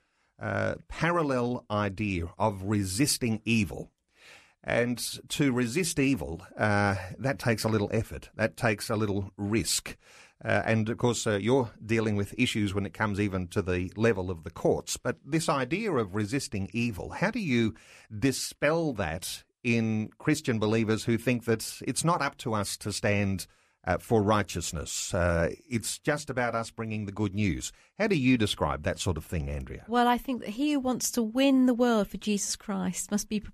uh, parallel idea of resisting evil. And to resist evil, uh, that takes a little effort. That takes a little risk. Uh, and of course, uh, you're dealing with issues when it comes even to the level of the courts. But this idea of resisting evil, how do you dispel that in Christian believers who think that it's not up to us to stand uh, for righteousness. Uh, it's just about us bringing the good news. How do you describe that sort of thing, Andrea? Well, I think that he who wants to win the world for Jesus Christ must be